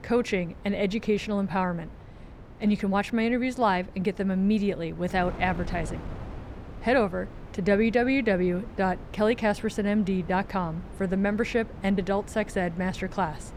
coaching, and educational empowerment. And you can watch my interviews live and get them immediately without advertising. Head over to www.kellycaspersonmd.com for the membership and Adult Sex Ed Masterclass.